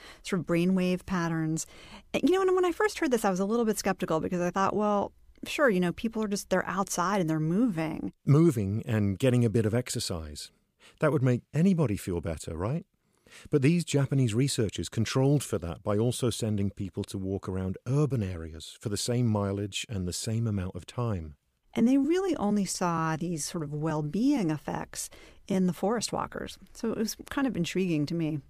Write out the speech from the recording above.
sort of brain wave patterns. And, you know, and when I first heard this, I was a little bit skeptical because I thought, well, sure, you know, people are just they're outside and they're moving, moving and getting a bit of exercise, that would make anybody feel better, right? But these Japanese researchers controlled for that by also sending people to walk around urban areas for the same mileage and the same amount of time. And they really only saw these sort of well-being effects in the forest walkers, so it was kind of intriguing to me.